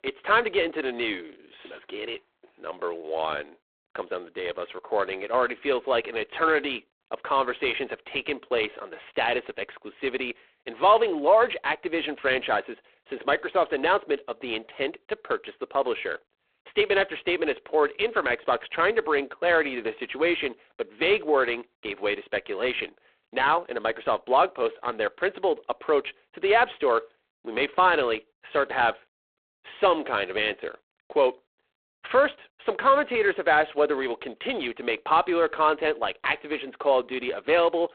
it's time to get into the news. Let's get it. Number one this comes on the day of us recording. It already feels like an eternity of conversations have taken place on the status of exclusivity involving large Activision franchises since Microsoft's announcement of the intent to purchase the publisher. Statement after statement is poured in from Xbox trying to bring clarity to the situation, but vague wording gave way to speculation. Now, in a Microsoft blog post on their principled approach to the app store, we may finally start to have some kind of answer. Quote: First, some commentators have asked whether we will continue to make popular content like Activision's Call of Duty available